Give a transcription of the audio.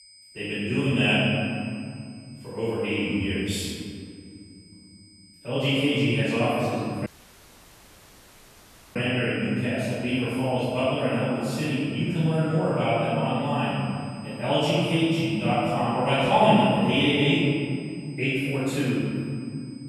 They've been doing that for over 80 years. LGKG has offices in Cranberry, Newcastle, Beaver Falls, Butler, and Elwood City, and you can learn more about them online at lgkg.com or by calling them at 888